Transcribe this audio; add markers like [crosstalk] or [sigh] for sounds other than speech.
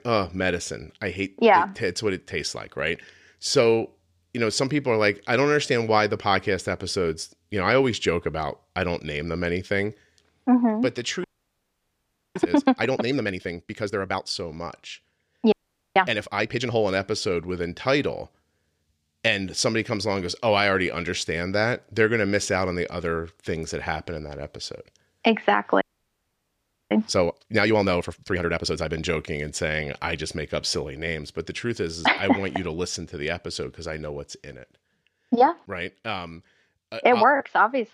oh, medicine. I hate. Yeah, it, it's what it tastes like, right? So you know, some people are like, I don't understand why the podcast episodes you know i always joke about i don't name them anything mm-hmm. but the truth is [laughs] i don't name them anything because they're about so much yeah and if i pigeonhole an episode with a title and somebody comes along and goes oh i already understand that they're going to miss out on the other things that happen in that episode exactly so now you all know for 300 episodes i've been joking and saying i just make up silly names but the truth is, is i [laughs] want you to listen to the episode cuz i know what's in it yeah right um it works,